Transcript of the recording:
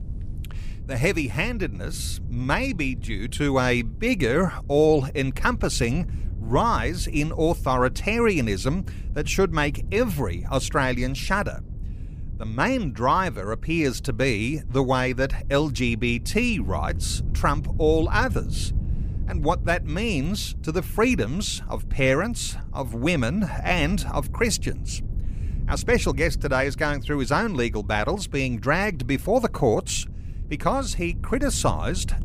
The heavy-handedness may be due to a bigger, all-encompassing rise in authoritarianism that should make every Australian shudder. The main driver appears to be the way that LGBT rights trump all others and what that means to the freedoms of parents, of women and of Christians. Our special guest today is going through his own legal battles being dragged before the courts because he criticised